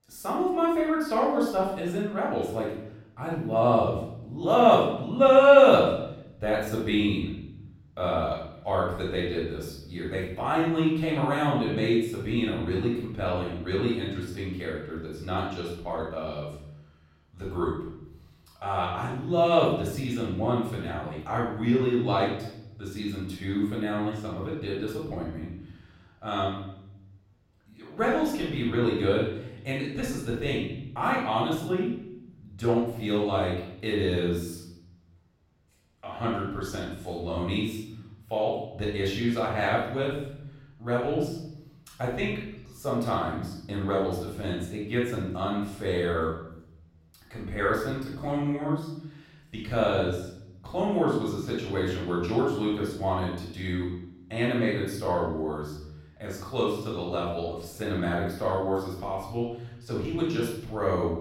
some of my favorite Star Wars stuff is in Rebels. Like, I love, love, love. That Sabine uh, arc that they did this year. They finally came around and made Sabine a really compelling, really interesting character that's not just part of the group. Uh, I love the season one finale. I really liked the season two finale. Some of it did disappoint me. Um, Rebels can be really good. And this is the thing I honestly don't feel like it is. 100% Filoni's fault the issues I have with Rebels. I think sometimes in Rebels defense it gets an unfair comparison to Clone Wars because Clone Wars was a situation where George Lucas wanted to do animated Star Wars as close to the level of cinematic Star Wars as possible, so he would just throw